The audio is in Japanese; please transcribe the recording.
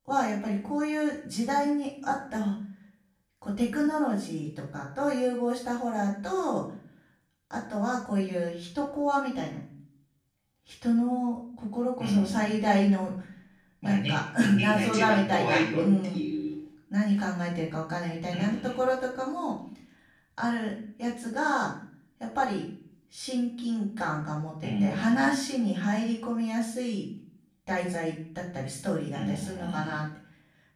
はやっぱりこういう時代に合ったこうテクノロジーとかと融合したホラーとあとはこういう人コアみたいな。人の心こそ最大のなんか、うんまあね、謎だみたいないいう、うん、何考えてるかお金みたいになるところとかもあるやつがやっぱり親近感が持てて話に入り込みやすい題材だったりストーリーだったりするのかなって、うん